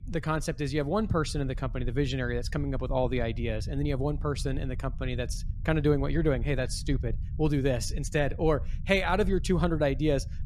the concept is you have one person in the company, the visionary, that's coming up with all the ideas. And then you have one person in the company that's kind of doing what you're doing. Hey, that's stupid. We'll do this instead. Or hey, out of your 200 ideas,